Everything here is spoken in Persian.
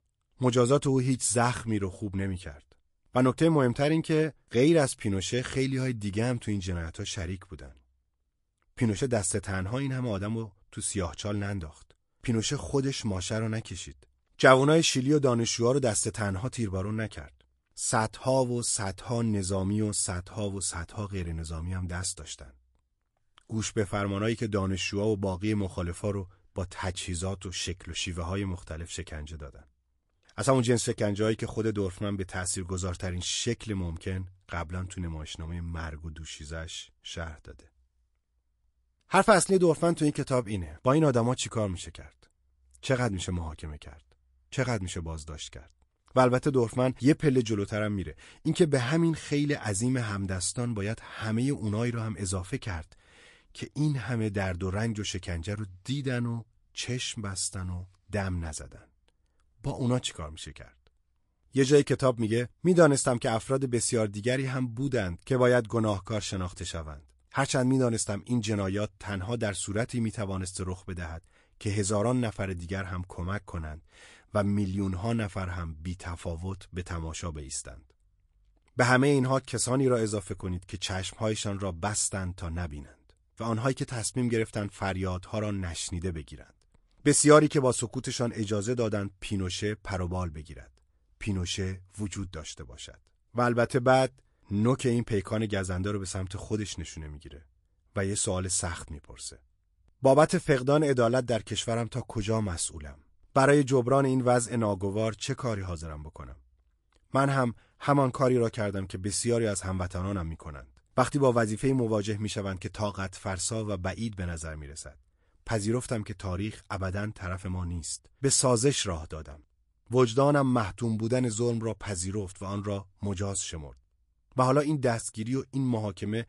مجازات او هیچ زخمی رو خوب نمیکرد و نکته مهمتر این که غیر از پینوشه خیلی های دیگه هم تو این جنایت ها شریک بودن پینوشه دست تنها این همه آدم رو تو سیاهچال ننداخت پینوشه خودش ماشه رو نکشید جوانای شیلی و دانشجوها رو دست تنها تیربارون نکرد صدها و صدها نظامی و صدها و صدها غیر نظامی هم دست داشتند. گوش به فرمانایی که دانشجوها و باقی مخالف ها رو با تجهیزات و شکل و شیوه های مختلف شکنجه دادن اصلا اون جنس شکنجه که خود درفمن به تأثیر شکل ممکن قبلا تو نمایشنامه مرگ و دوشیزش شرح داده حرف اصلی دورفمن تو این کتاب اینه با این آدما چیکار میشه کرد چقدر میشه محاکمه کرد چقدر میشه بازداشت کرد البته دورفمن یه پله جلوترم میره اینکه به همین خیلی عظیم همدستان باید همه اونایی رو هم اضافه کرد که این همه درد و رنج و شکنجه رو دیدن و چشم بستن و دم نزدن با اونا چیکار میشه کرد یه جای کتاب میگه میدانستم که افراد بسیار دیگری هم بودند که باید گناهکار شناخته شوند هرچند میدانستم این جنایات تنها در صورتی میتوانست رخ بدهد که هزاران نفر دیگر هم کمک کنند و میلیون ها نفر هم بی تفاوت به تماشا بیستند. به همه اینها کسانی را اضافه کنید که چشمهایشان را بستند تا نبینند و آنهایی که تصمیم گرفتند فریادها را نشنیده بگیرند. بسیاری که با سکوتشان اجازه دادند پینوشه پروبال بگیرد. پینوشه وجود داشته باشد. و البته بعد نوک این پیکان گزنده را به سمت خودش نشونه میگیره و یه سوال سخت میپرسه. بابت فقدان عدالت در کشورم تا کجا مسئولم؟ برای جبران این وضع ناگوار چه کاری حاضرم بکنم؟ من هم همان کاری را کردم که بسیاری از هموطنانم هم می وقتی با وظیفه مواجه می شوند که طاقت فرسا و بعید به نظر می رسد. پذیرفتم که تاریخ ابدا طرف ما نیست. به سازش راه دادم. وجدانم محتوم بودن ظلم را پذیرفت و آن را مجاز شمرد. و حالا این دستگیری و این محاکمه